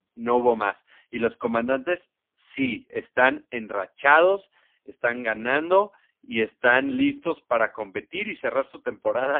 no hubo más. Y los comandantes, sí, están enrachados, están ganando y están listos para competir y cerrar su temporada